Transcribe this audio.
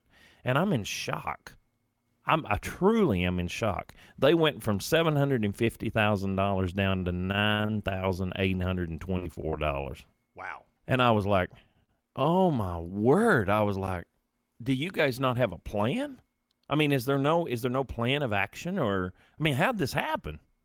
and I'm in shock. I'm, I truly am in shock. They went from seven hundred and fifty thousand dollars down to nine thousand eight hundred and twenty four dollars. Wow. And I was like oh my word i was like do you guys not have a plan i mean is there no is there no plan of action or i mean how'd this happen